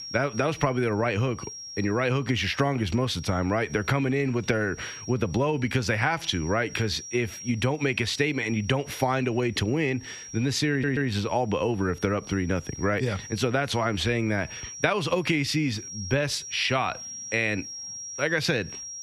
That that was probably their right hook. And your right hook is your strongest most of the time, right? They're coming in with their with a blow because they have to, right? Cause if you don't make a statement and you don't find a way to win, then this series is all but over if they're up three nothing, right? Yeah. And so that's why I'm saying that that was OKC's best shot. And like I said,